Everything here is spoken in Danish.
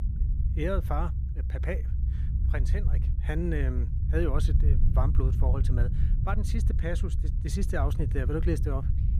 ærede far, papav, prins Henrik, han øh, havde jo også et øh, varmt forhold til mad. Bare den sidste passus, det, det sidste afsnit der, vil du ikke læse det op?